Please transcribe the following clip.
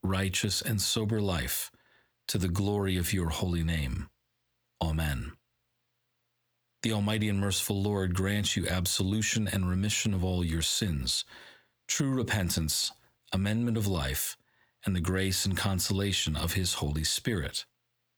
righteous, and sober life to the glory of your holy name. Amen. The Almighty and Merciful Lord grant you absolution and remission of all your sins, true repentance, amendment of life, and the grace and consolation of His Holy Spirit.